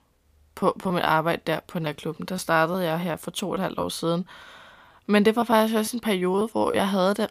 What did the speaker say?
på, på mit arbejde der på Nærklubben, der startede jeg her for to og et halvt år siden. Men det var faktisk også en periode, hvor jeg havde det